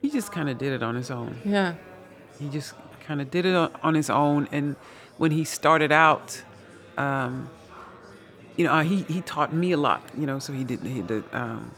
he just kind of did it on his own yeah he just kind of did it on his own and when he started out um you know uh, he, he taught me a lot you know so he did, he did um,